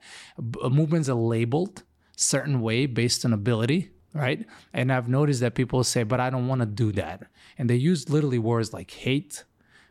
B- movements are labeled certain way based on ability right and i've noticed that people say but i don't want to do that and they use literally words like hate